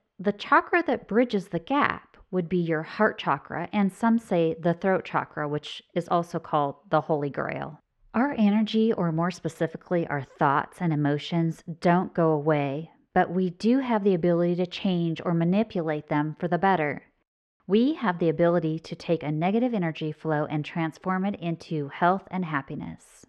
the chakra that bridges the gap. Would be your heart chakra, and some say the throat chakra, which is also called the Holy Grail. Our energy, or more specifically, our thoughts and emotions, don't go away, but we do have the ability to change or manipulate them for the better. We have the ability to take a negative energy flow and transform it into health and happiness.